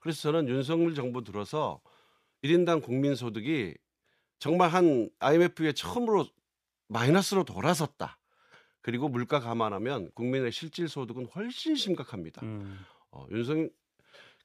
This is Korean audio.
저는 윤석열 정부 들어서 1인당 국민소득이 정말 한 IMF에 처음으로 마이너스로 돌아섰다. 그리고 물가 감안하면 국민의 실질소득은 훨씬 심각합니다. 음. 어, 윤석열